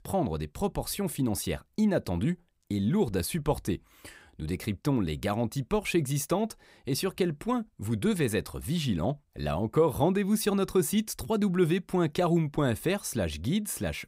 prendre des proportions financières inattendues. Et lourde à supporter. Nous décryptons les garanties Porsche existantes et sur quel point vous devez être vigilant. Là encore, rendez-vous sur notre site